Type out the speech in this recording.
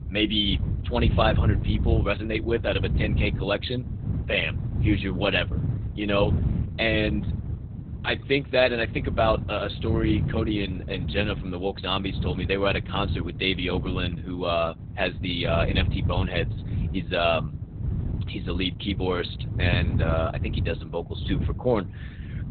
maybe 2,500 people resonate with out of a 10K collection? Bam, here's your whatever, you know? And, I think that, and I think about a story Cody and, and Jenna from the woke zombies told me they were at a concert with Davey Oberlin, who, uh, has the, uh, NFT boneheads. He's, um, he's a lead keyboardist and, uh, I think he does some vocals too for corn,